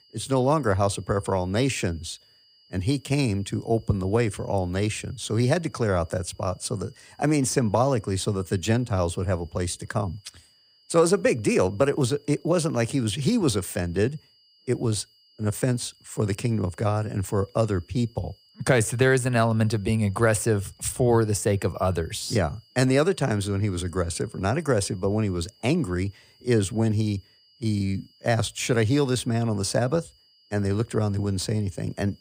it's no longer a house of prayer for all nations and he came to open the way for all nations so he had to clear out that spot so that i mean symbolically so that the gentiles would have a place to come so it was a big deal but it was it wasn't like he was he was offended it was an offense for the kingdom of god and for other people Okay, so there is an element of being aggressive for the sake of others. Yeah. And the other times when he was aggressive, or not aggressive, but when he was angry, is when he he asked, Should I heal this man on the Sabbath? And they looked around, they wouldn't say anything. And